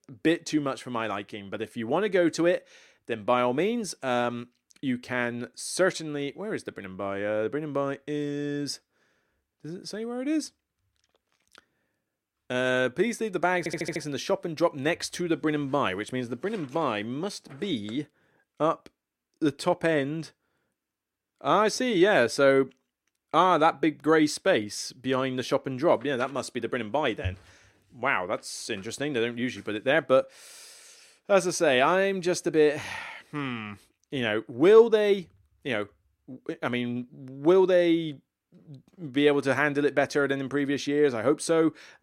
a bit too much for my liking but if you want to go to it then, by all means, um, you can certainly. Where is the Brin and Buy? Uh, the Brennan Buy is. Does it say where it is? Uh, please leave the bags in the shop and drop next to the Brin and Buy, which means the Brin and Buy must be up the top end. I see, yeah, so. Ah, that big grey space behind the shop and drop. Yeah, that must be the Brin and Buy then. Wow, that's interesting. They don't usually put it there, but. As I say, I'm just a bit hmm you know will they you know i mean will they be able to handle it better than in previous years i hope so